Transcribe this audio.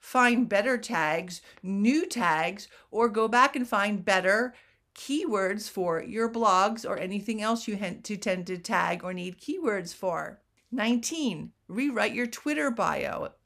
find better tags new tags or go back and find better keywords for your blogs or anything else you h- to tend to tag or need keywords for 19 rewrite your twitter bio